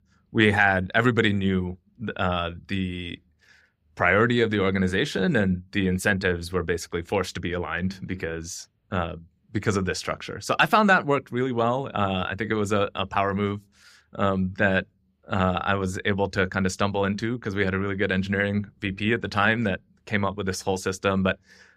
we had everybody knew uh, the priority of the organization and the incentives were basically forced to be aligned because uh because of this structure. so I found that worked really well. Uh, I think it was a, a power move um, that uh, I was able to kind of stumble into because we had a really good engineering VP at the time that came up with this whole system. But